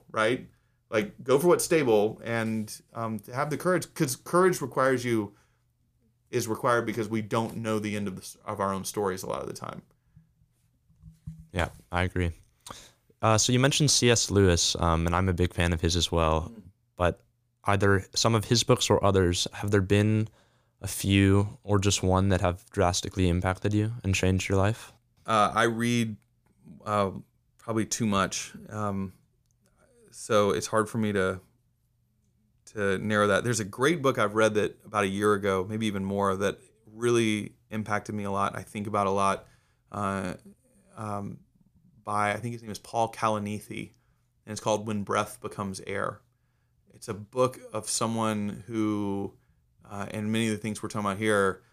right? Like go for what's stable and um, to have the courage, because courage requires you is required because we don't know the end of the of our own stories a lot of the time. Yeah, I agree. Uh, so you mentioned C.S. Lewis, um, and I'm a big fan of his as well. Mm-hmm. But either some of his books or others, have there been a few or just one that have drastically impacted you and changed your life? Uh, I read uh, probably too much. Um, so it's hard for me to, to narrow that there's a great book i've read that about a year ago maybe even more that really impacted me a lot i think about it a lot uh, um, by i think his name is paul Kalanithi, and it's called when breath becomes air it's a book of someone who uh, and many of the things we're talking about here